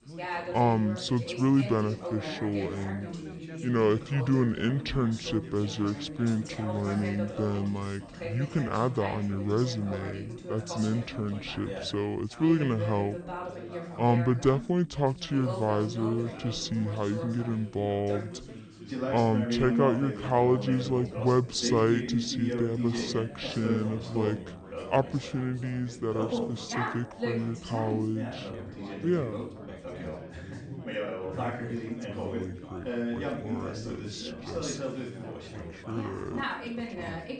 um so it's really beneficial and you know if you do an internship as your experiential learning then like you can add that on your resume that's an internship so it's really going to help um but definitely talk to your advisor to see how you can get involved um, check out your college's like website to see if they have a section of like opportunities that are specific for your college. But yeah, yeah, I think that's a really great point, Lauren, is just make sure to